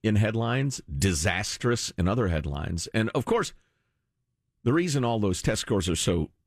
in headlines, disastrous in other headlines. And of course, the reason all those test scores are so